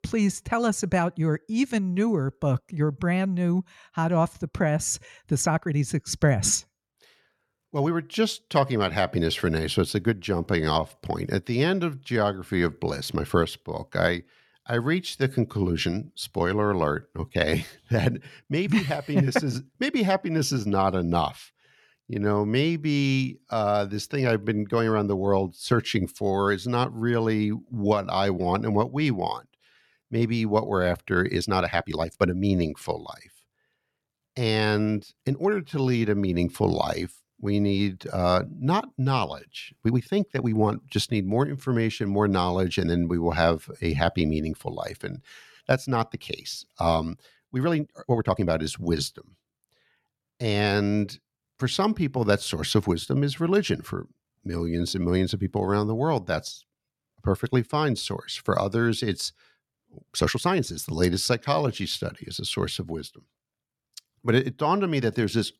please tell us about your even newer book, your brand new, hot off the press, The Socrates Express. Well, we were just talking about happiness for now, so it's a good jumping off point. At the end of Geography of Bliss, my first book, I i reached the conclusion spoiler alert okay that maybe happiness is maybe happiness is not enough you know maybe uh, this thing i've been going around the world searching for is not really what i want and what we want maybe what we're after is not a happy life but a meaningful life and in order to lead a meaningful life we need uh, not knowledge we, we think that we want just need more information more knowledge and then we will have a happy meaningful life and that's not the case um, we really what we're talking about is wisdom and for some people that source of wisdom is religion for millions and millions of people around the world that's a perfectly fine source for others it's social sciences the latest psychology study is a source of wisdom but it, it dawned on me that there's this